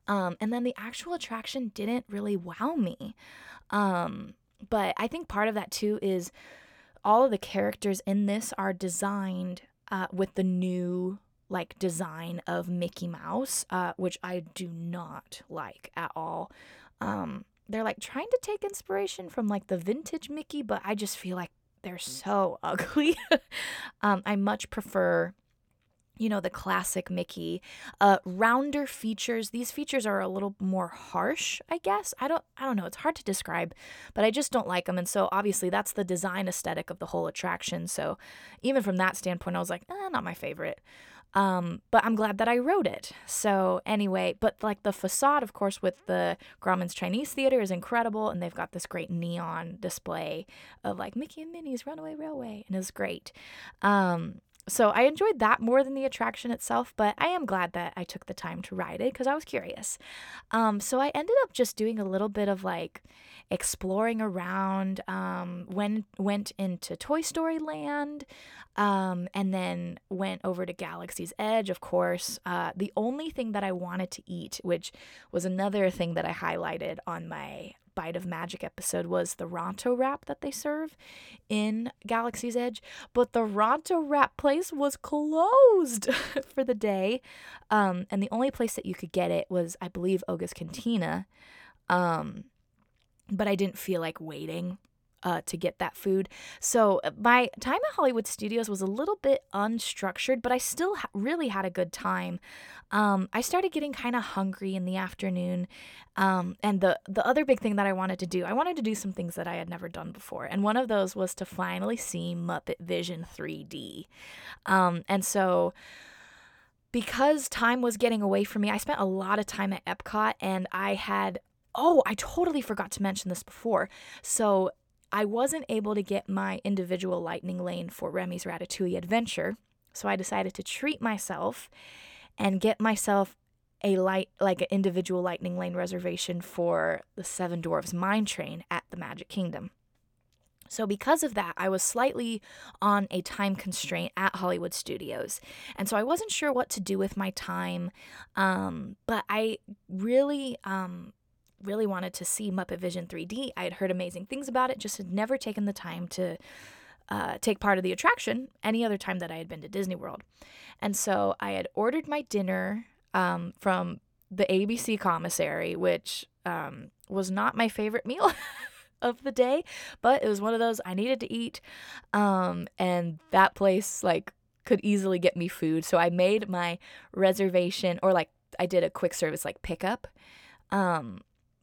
Um, and then the actual attraction didn't really wow me. Um, but I think part of that too is all of the characters in this are designed uh, with the new like design of Mickey Mouse, uh, which I do not like at all. Um, they're like trying to take inspiration from like the vintage Mickey, but I just feel like they're so ugly. um, I much prefer. You know the classic Mickey, uh, rounder features. These features are a little more harsh, I guess. I don't, I don't know. It's hard to describe, but I just don't like them. And so obviously, that's the design aesthetic of the whole attraction. So, even from that standpoint, I was like, eh, not my favorite. Um, but I'm glad that I wrote it. So anyway, but like the facade, of course, with the Gramman's Chinese Theater is incredible, and they've got this great neon display of like Mickey and Minnie's Runaway Railway, and it's great. Um, so I enjoyed that more than the attraction itself, but I am glad that I took the time to ride it because I was curious. Um, so I ended up just doing a little bit of like exploring around. Um, went went into Toy Story Land, um, and then went over to Galaxy's Edge. Of course, uh, the only thing that I wanted to eat, which was another thing that I highlighted on my Bite of magic episode was the ronto wrap that they serve in galaxy's edge but the ronto wrap place was closed for the day um, and the only place that you could get it was i believe ogas cantina um, but i didn't feel like waiting Uh, To get that food, so my time at Hollywood Studios was a little bit unstructured, but I still really had a good time. Um, I started getting kind of hungry in the afternoon, um, and the the other big thing that I wanted to do, I wanted to do some things that I had never done before, and one of those was to finally see Muppet Vision three D. And so, because time was getting away from me, I spent a lot of time at Epcot, and I had oh, I totally forgot to mention this before, so i wasn't able to get my individual lightning lane for remy's ratatouille adventure so i decided to treat myself and get myself a light like an individual lightning lane reservation for the seven dwarfs mine train at the magic kingdom so because of that i was slightly on a time constraint at hollywood studios and so i wasn't sure what to do with my time um, but i really um, Really wanted to see Muppet Vision 3D. I had heard amazing things about it. Just had never taken the time to uh, take part of the attraction. Any other time that I had been to Disney World, and so I had ordered my dinner um, from the ABC Commissary, which um, was not my favorite meal of the day, but it was one of those I needed to eat. Um, and that place, like, could easily get me food. So I made my reservation, or like, I did a quick service like pickup. Um,